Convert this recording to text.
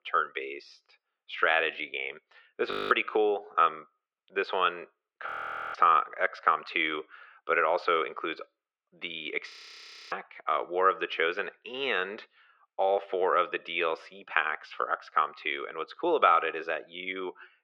turn based strategy game. This pretty cool. Um, this one comes X-tom- XCOM 2, but it also includes the expansion pack, uh, War of the Chosen, and all four of the DLC packs for XCOM 2. And what's cool about it is that you